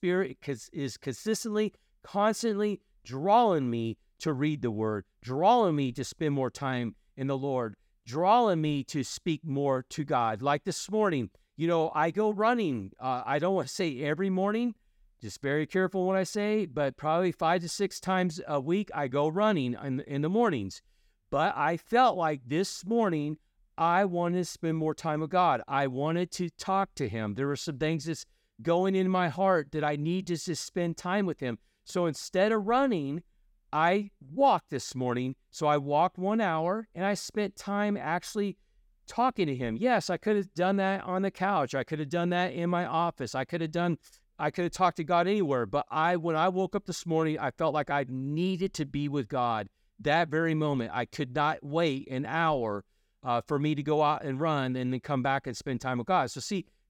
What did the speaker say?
is consistently, constantly drawing me to read the word, drawing me to spend more time in the Lord, drawing me to speak more to God. Like this morning, you know, I go running. Uh, I don't want to say every morning. Just very careful when I say, but probably five to six times a week, I go running in the mornings. But I felt like this morning I wanted to spend more time with God. I wanted to talk to Him. There were some things that's going in my heart that I need to just spend time with Him. So instead of running, I walked this morning. So I walked one hour and I spent time actually talking to Him. Yes, I could have done that on the couch, I could have done that in my office, I could have done. I could have talked to God anywhere, but I when I woke up this morning, I felt like I needed to be with God that very moment. I could not wait an hour uh, for me to go out and run and then come back and spend time with God. So, see,